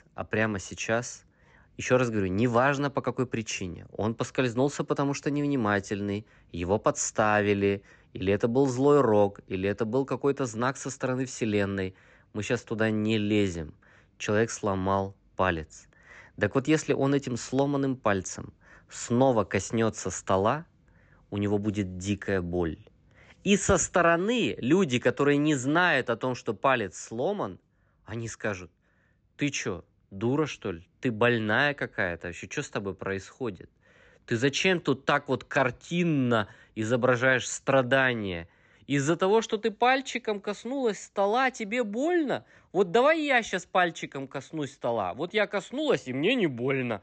а прямо сейчас, еще раз говорю, неважно по какой причине, он поскользнулся, потому что невнимательный, его подставили, или это был злой рог, или это был какой-то знак со стороны Вселенной, мы сейчас туда не лезем. Человек сломал палец. Так вот, если он этим сломанным пальцем снова коснется стола, у него будет дикая боль. И со стороны люди, которые не знают о том, что палец сломан, они скажут, ты что, дура что ли? Ты больная какая-то? Вообще, что с тобой происходит? Ты зачем тут так вот картинно изображаешь страдания? Из-за того, что ты пальчиком коснулась стола, тебе больно? Вот давай я сейчас пальчиком коснусь стола. Вот я коснулась, и мне не больно.